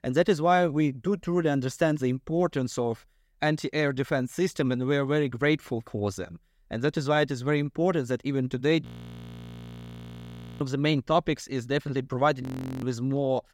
and that is why we do truly understand the importance of anti-air defense system and we are very grateful for them. And that is why it is very important that even today during of the main topics is definitely providing Ukraine with more